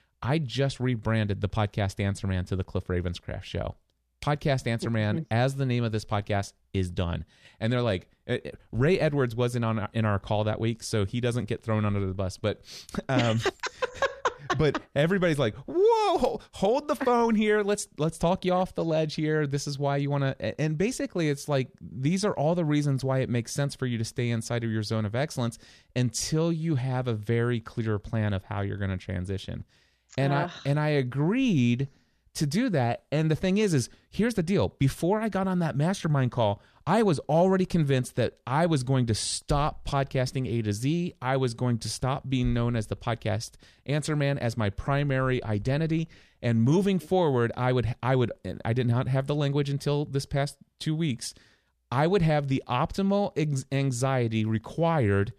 I just rebranded the podcast Answer Man to the Cliff Ravenscraft Show. Podcast Answer Man as the name of this podcast is done." And they're like, it, it, Ray Edwards wasn't on in our call that week, so he doesn't get thrown under the bus, but. Um, but everybody's like whoa hold the phone here let's let's talk you off the ledge here this is why you want to and basically it's like these are all the reasons why it makes sense for you to stay inside of your zone of excellence until you have a very clear plan of how you're going to transition and uh. i and i agreed to do that, and the thing is, is here's the deal: before I got on that mastermind call, I was already convinced that I was going to stop podcasting A to Z. I was going to stop being known as the podcast answer man as my primary identity. And moving forward, I would, I would, I did not have the language until this past two weeks. I would have the optimal anxiety required